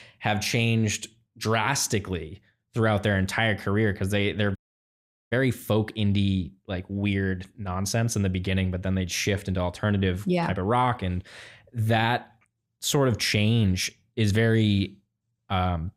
have changed drastically throughout their entire career cuz they they're very folk indie like weird nonsense in the beginning, but then they'd shift into alternative yeah. type of rock and that sort of change is very um,